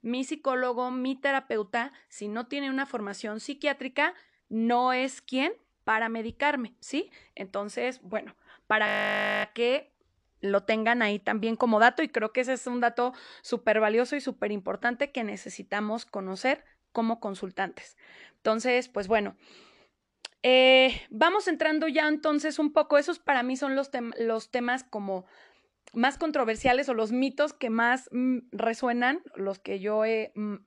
Mi psicólogo, mi terapeuta, si no tiene una formación psiquiátrica, no es quien para medicarme, ¿sí? Entonces, bueno, ¿para qué? Lo tengan ahí también como dato, y creo que ese es un dato súper valioso y súper importante que necesitamos conocer como consultantes. Entonces, pues bueno, eh, vamos entrando ya entonces un poco, esos para mí son los, te- los temas como más controversiales o los mitos que más mm, resuenan, los que yo he, mm,